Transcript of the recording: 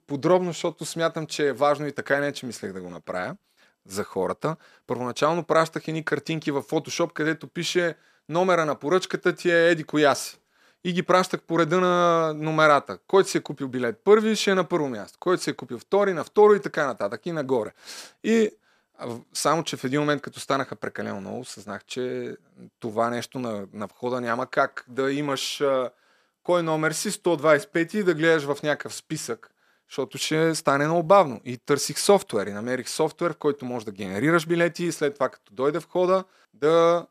подробно, защото смятам, че е важно и така и не, че мислех да го направя за хората. Първоначално пращах едни картинки в Photoshop, където пише номера на поръчката ти е Еди Кояси. И ги пращах реда на номерата. Който си е купил билет. Първи, ще е на първо място. Който се е купил, втори, на второ, и така нататък и нагоре. И само, че в един момент, като станаха прекалено много, съзнах, че това нещо на, на входа няма как да имаш кой номер си 125 и да гледаш в някакъв списък, защото ще стане много бавно. И търсих софтуер и намерих софтуер, в който можеш да генерираш билети и след това като дойде входа да